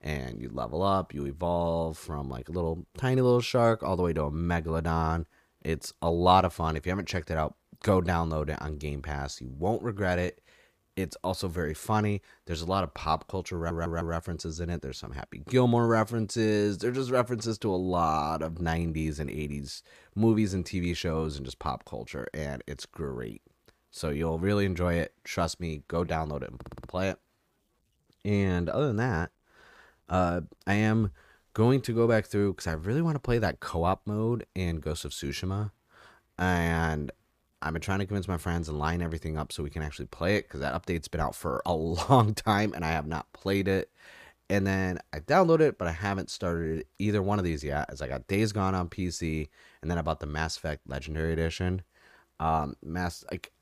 and you level up you evolve from like a little tiny little shark all the way to a megalodon it's a lot of fun if you haven't checked it out go download it on game pass you won't regret it it's also very funny there's a lot of pop culture references in it there's some happy gilmore references they're just references to a lot of 90s and 80s movies and tv shows and just pop culture and it's great so you'll really enjoy it. Trust me. Go download it and play it. And other than that, uh, I am going to go back through because I really want to play that co-op mode in Ghost of Tsushima. And I've been trying to convince my friends and line everything up so we can actually play it because that update's been out for a long time and I have not played it. And then I downloaded it, but I haven't started either one of these yet. As I got Days Gone on PC, and then I bought the Mass Effect Legendary Edition. Um, mass like.